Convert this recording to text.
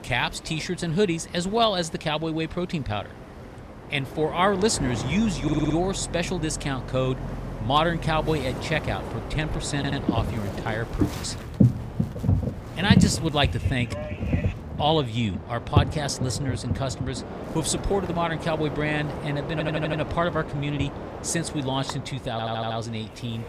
Caps, t shirts, and hoodies, as well as the Cowboy Whey protein powder. And for our listeners, use your special discount code, Modern Cowboy, at checkout for 10% off your entire purchase. And I just would like to thank all of you, our podcast listeners and customers who have supported the Modern Cowboy brand and have been a part of our community since we launched in 2018,